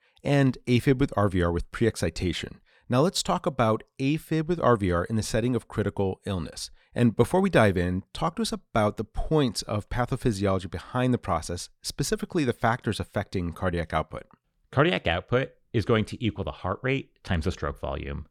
and AFib with RVR with pre excitation. Now, let's talk about AFib with RVR in the setting of critical illness. And before we dive in, talk to us about the points of pathophysiology behind the process, specifically the factors affecting cardiac output. Cardiac output is going to equal the heart rate times the stroke volume.